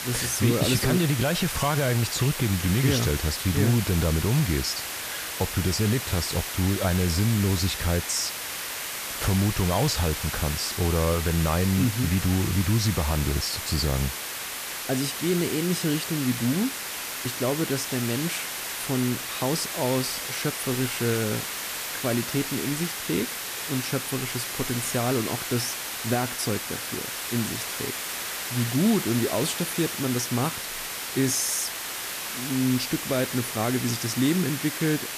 das ist so wie, ich alles kann so. dir die gleiche Frage eigentlich zurückgeben die du mir ja. gestellt hast wie ja. du denn damit umgehst ob du das erlebt hast ob du eine Sinnlosigkeitsvermutung aushalten kannst oder wenn nein mhm. wie du wie du sie behandelst sozusagen also ich gehe in eine ähnliche Richtung wie du ich glaube dass der Mensch von Haus aus schöpferische Qualitäten in sich trägt und schöpferisches Potenzial und auch das Werkzeug dafür in sich trägt. Wie gut und wie ausstaffiert man das macht, ist ein Stück weit eine Frage, wie sich das Leben entwickelt